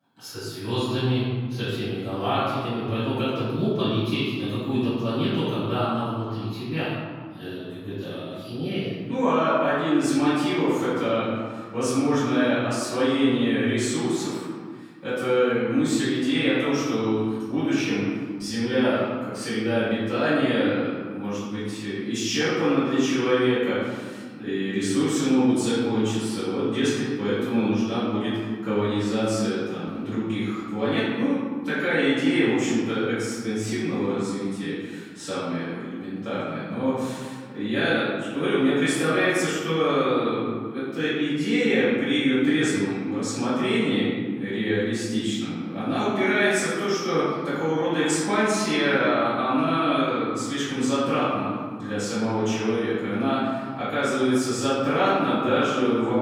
со звездами, со всеми галактиками. Поэтому как-то глупо лететь на какую-то планету, когда она внутри тебя. Это какая-то ахинея. Ну, а один из мотивов – это возможное освоение ресурсов. Это мысль, идея о том, что в будущем Земля как среда обитания может быть исчерпана для человека, и ресурсы могут закончиться. Вот, дескать, поэтому нужна будет колонизация там, других планет. Ну, такая идея, в общем-то, экстенсивного развития, самая элементарная. Но я говорю, мне представляется, что эта идея при ее трезвом рассмотрении, реалистичным. Она упирается в то, что такого рода экспансия она слишком затратна для самого человека. Она оказывается затратна даже в